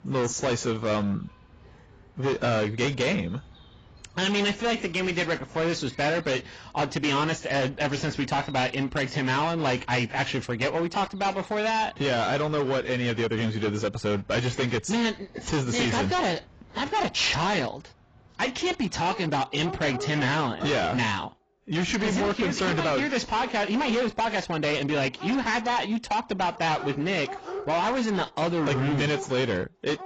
little slice of um, uh, gay game. I mean, I feel like the game we did right before this was better, but uh, to be honest, uh, ever since we talked about Impreg Tim Allen, like I actually forget what we talked about before that. Yeah, I don't know what any of the other games we did this episode. I just think it's man, tis the man, season. I've got a... I've got a child. I can't be talking about preg Tim Allen. Yeah. Now you should be more hear, concerned he might about. Hear this podcast. He might hear this podcast one day and be like, "You had that. You talked about that with Nick while I was in the other like room." Like minutes later. It